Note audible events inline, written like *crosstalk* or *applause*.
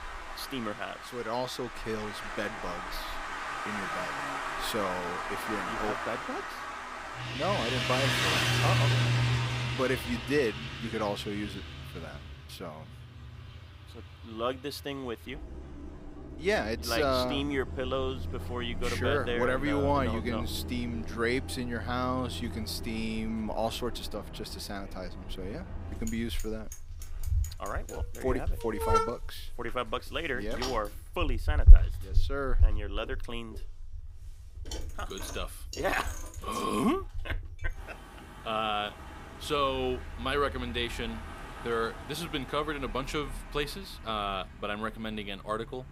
steamer have? So it also kills bed bugs in your bed. So if you're in a You whole, have bed bugs? No, I didn't buy it for that. Oh, okay. But if you did, you could also use it for that. So, so lug this thing with you. Yeah, it's like uh, steam your pillows before you go to sure, bed. Sure, whatever and, you uh, want. No, you can no. steam drapes in your house. You can steam all sorts of stuff just to sanitize them. So, yeah, it can be used for that. All right. Well, there 40, you have it. 45 bucks. 45 bucks later, yep. you are fully sanitized. Yes, sir. And your leather cleaned. Huh. Good stuff. Yeah. *laughs* *gasps* Uh, so my recommendation there. This has been covered in a bunch of places, uh, but I'm recommending an article.